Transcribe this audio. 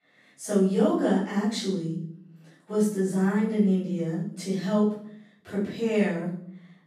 So, yoga actually was designed in India to help prepare